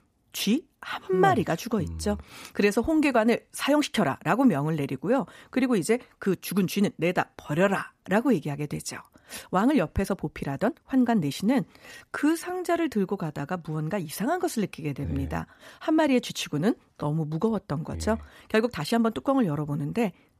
쥐한 마리가 한 마리 죽어 있죠. 음. 그래서 홍계관을 사용시켜라 라고 명을 내리고요. 그리고 이제 그 죽은 쥐는 내다 버려라 라고 얘기하게 되죠. 왕을 옆에서 보필하던 환관 내시는 그 상자를 들고 가다가 무언가 이상한 것을 느끼게 됩니다. 네. 한 마리의 쥐치구는 너무 무거웠던 거죠. 네. 결국 다시 한번 뚜껑을 열어보는데